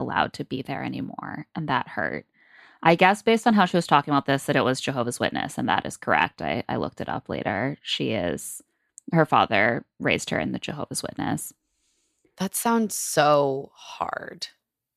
to be there anymore. And that hurt. I guess based on how she was talking about this, that it was Jehovah's Witness. And that is correct. I, I looked it up later. She is, her father raised her in the Jehovah's Witness. That sounds so hard.